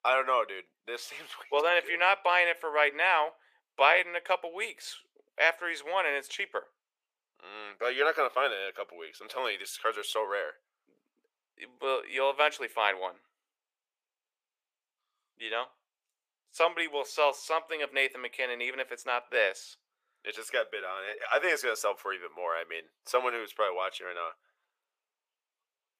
I don't know, dude. This seems we well, then if you're not buying it for right now, buy it in a couple weeks after he's won and it's cheaper. Mm, but you're not gonna find it in a couple weeks. I'm telling you, these cards are so rare. Well, you'll eventually find one. You know, somebody will sell something of Nathan McKinnon, even if it's not this. It just got bid on. it. I think it's gonna sell for even more. I mean, someone who's probably watching right now.